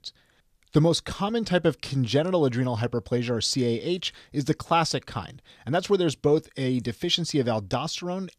The most common type of congenital adrenal hyperplasia, or CAH, is the classic kind, and that's where there's both a deficiency of aldosterone